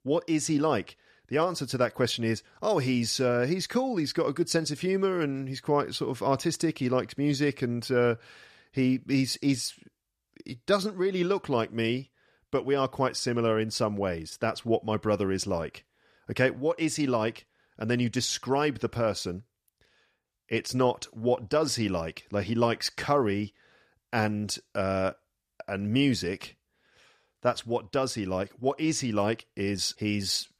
What is he like? The answer to that question is: Oh, he's uh, he's cool. He's got a good sense of humour and he's quite sort of artistic. He likes music and uh, he he's he's he doesn't really look like me. But we are quite similar in some ways. That's what my brother is like. Okay, what is he like? And then you describe the person. It's not what does he like. Like he likes curry and uh, and music. That's what does he like. What is he like? Is he's